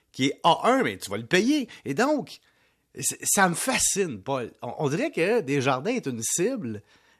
qui est A1 mais tu vas le payer. Et donc ça me fascine Paul. On, on dirait que des jardins est une cible